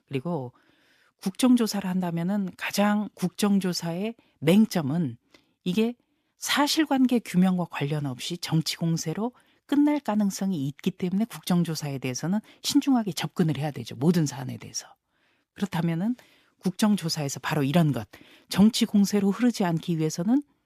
그리고 국정조사를 한다면은 가장 국정조사의 맹점은 이게 사실관계 규명과 관련 없이 정치공세로 끝날 가능성이 있기 때문에 국정조사에 대해서는 신중하게 접근을 해야 되죠 모든 사안에 대해서 그렇다면은 국정조사에서 바로 이런 것 정치공세로 흐르지 않기 위해서는